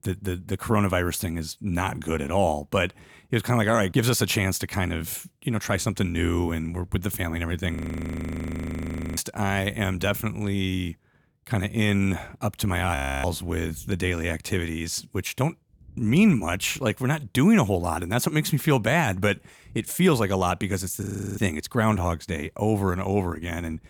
the, the the coronavirus thing is not good at all but it was kind of like all right gives us a chance to kind of you know try something new and we're with the family and everything honest i am definitely kind of in up to my eyeballs with the daily activities which don't mean much like we're not doing a whole lot and that's what makes me feel bad but it feels like a lot because it's the thing it's groundhog's day over and over again and